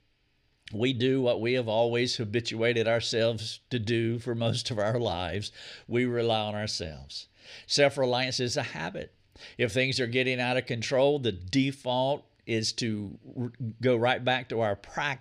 we do what we have always habituated ourselves to do for most of our lives we rely on ourselves. Self reliance is a habit. If things are getting out of control, the default is to go right back to our